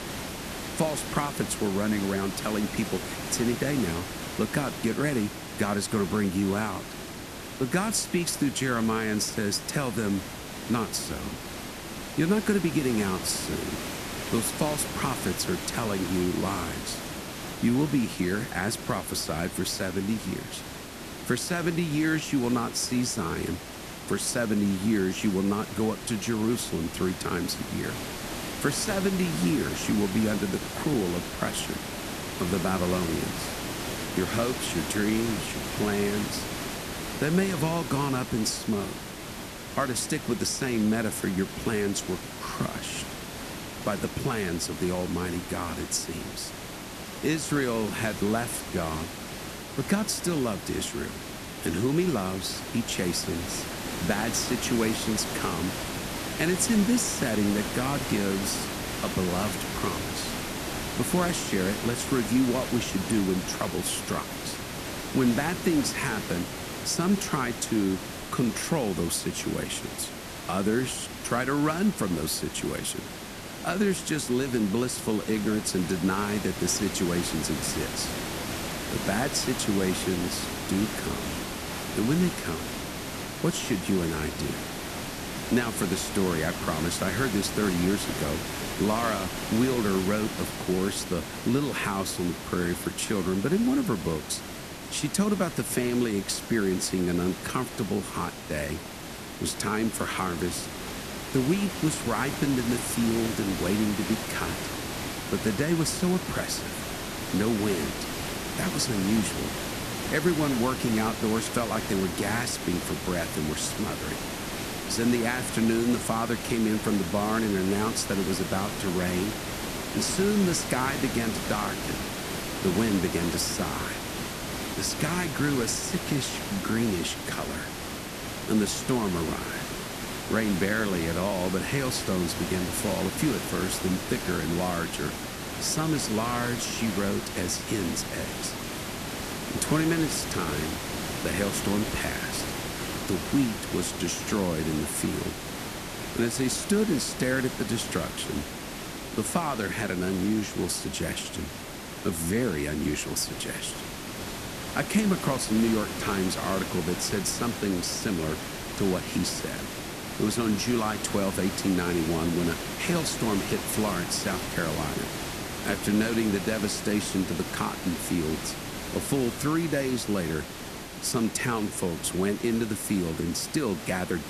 False prophets were running around telling people, It's any day now. Look up, get ready. God is going to bring you out. But God speaks through Jeremiah and says, Tell them not so. You're not going to be getting out soon. Those false prophets are telling you lies. You will be here, as prophesied, for 70 years. For 70 years, you will not see Zion. For seventy years you will not go up to Jerusalem three times a year. For seventy years you will be under the cruel oppression of the Babylonians. Your hopes, your dreams, your plans, they may have all gone up in smoke. Hard to stick with the same metaphor, your plans were crushed by the plans of the Almighty God, it seems. Israel had left God, but God still loved Israel, and whom he loves, he chastens. Bad situations come, and it's in this setting that God gives a beloved promise. Before I share it, let's review what we should do when trouble strikes. When bad things happen, some try to control those situations, others try to run from those situations, others just live in blissful ignorance and deny that the situations exist. But bad situations do come, and when they come, what should you and I do? Now, for the story I promised. I heard this 30 years ago. Lara Wielder wrote, of course, The Little House on the Prairie for Children. But in one of her books, she told about the family experiencing an uncomfortable hot day. It was time for harvest. The wheat was ripened in the field and waiting to be cut. But the day was so oppressive no wind. That was unusual everyone working outdoors felt like they were gasping for breath and were smothering it was in the afternoon the father came in from the barn and announced that it was about to rain and soon the sky began to darken the wind began to sigh. the sky grew a sickish greenish color and the storm arrived rain barely at all but hailstones began to fall a few at first then thicker and larger some as large she wrote as hens eggs. In 20 minutes' time, the hailstorm passed. The wheat was destroyed in the field. And as they stood and stared at the destruction, the father had an unusual suggestion, a very unusual suggestion. I came across a New York Times article that said something similar to what he said. It was on July 12, 1891, when a hailstorm hit Florence, South Carolina. After noting the devastation to the cotton fields, a full three days later, some town folks went into the field and still gathered